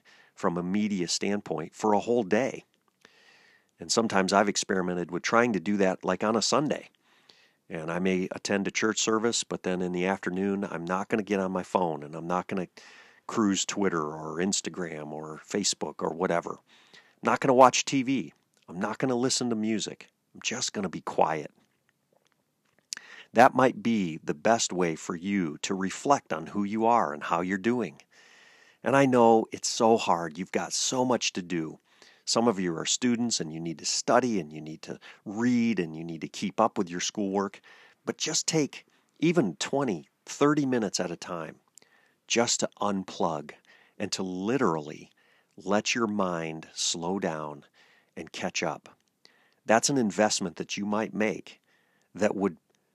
from a media standpoint for a whole day. And sometimes I've experimented with trying to do that like on a Sunday. And I may attend a church service, but then in the afternoon I'm not going to get on my phone and I'm not going to cruise Twitter or Instagram or Facebook or whatever. I'm not going to watch TV. I'm not going to listen to music. I'm just going to be quiet. That might be the best way for you to reflect on who you are and how you're doing. And I know it's so hard. You've got so much to do. Some of you are students and you need to study and you need to read and you need to keep up with your schoolwork. But just take even 20, 30 minutes at a time just to unplug and to literally let your mind slow down and catch up. That's an investment that you might make that would.